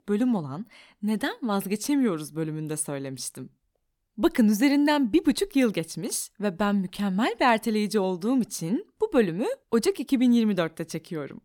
bölüm olan Neden Vazgeçemiyoruz bölümünde söylemiştim. Bakın üzerinden bir buçuk yıl geçmiş ve ben mükemmel bir erteleyici olduğum için bu bölümü Ocak 2024'te çekiyorum.